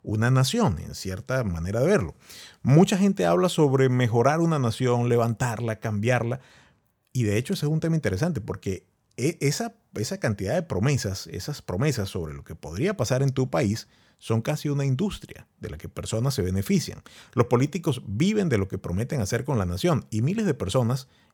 una nación, en cierta manera de verlo. Mucha gente habla sobre mejorar una nación, levantarla, cambiarla. Y de hecho ese es un tema interesante porque esa, esa cantidad de promesas, esas promesas sobre lo que podría pasar en tu país, son casi una industria de la que personas se benefician. Los políticos viven de lo que prometen hacer con la nación y miles de personas